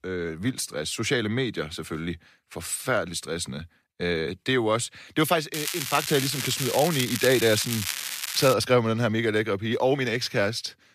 øh, vild stress, sociale medier, selvfølgelig, forfærdeligt stressende. Øh, det er jo også... Det er jo faktisk en faktor, jeg ligesom kan smide oveni i dag, da jeg sådan sad og skrev med den her mega lækre pige, og min ekskæreste,